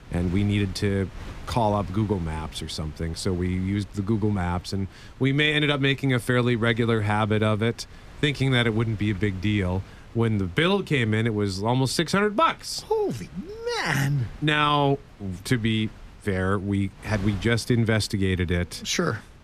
and we needed to call up google maps or something so we used the google maps and we may ended up making a fairly regular habit of it thinking that it wouldn't be a big deal when the bill came in it was almost 600 bucks holy man now to be fair we had we just investigated it sure